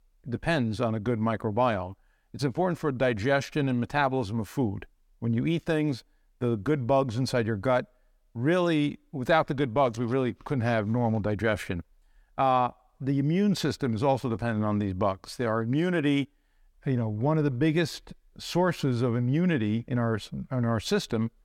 depends on a good microbiome. It's important for digestion and metabolism of food. When you eat things, the good bugs inside your gut. Really, without the good bugs, we really couldn't have normal digestion. Uh, the immune system is also dependent on these bugs. They are immunity, you know, one of the biggest sources of immunity in our, in our system